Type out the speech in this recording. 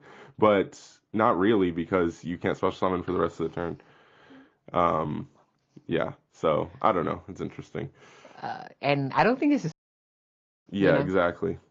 But not really because you can't special summon for the rest of the turn. Um, yeah, so I don't know. It's interesting. Uh, and I don't think it's is know. exactly.